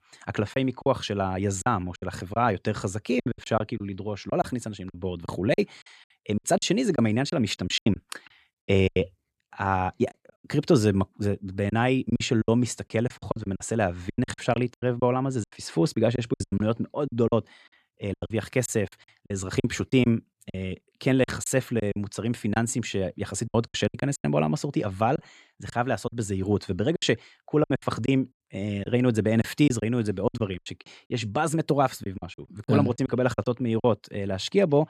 הקלפי מיקוח של היזם או של החברה יותר חזקים ואפשר כאילו לדרוש לא להכניס אנשים לבורד וכולי. מצד שני זה גם העניין של המשתמשים. הקריפטו זה, זה בעיניי מי שלא מסתכל לפחות ומנסה להבין איך אפשר להתערב בעולם הזה זה פספוס בגלל שיש פה הזדמנויות מאוד גדולות. להרוויח כסף לאזרחים פשוטים כן להיחשף למוצרים פיננסיים שיחסית מאוד קשה להיכנס אליהם בעולם מסורתי אבל זה חייב להיעשות בזהירות וברגע שכולם מפחדים ראינו את זה ב-NFTs ראינו את זה בעוד דברים שיש באז מטורף סביב משהו וכולם כן. רוצים לקבל החלטות מהירות להשקיע בו